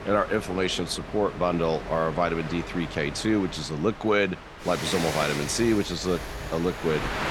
in our inflammation support bundle are vitamin D3K2, which is a liquid, liposomal vitamin C, which is a a liquid,